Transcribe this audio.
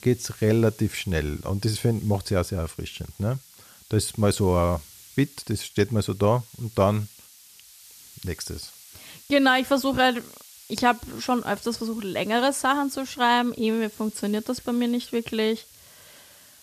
geht es relativ schnell. Und das macht es ja auch sehr erfrischend. Ne? Da ist mal so ein Bit, das steht mal so da und dann nächstes. Genau, ich versuche, ich habe schon öfters versucht, längere Sachen zu schreiben. Irgendwie funktioniert das bei mir nicht wirklich.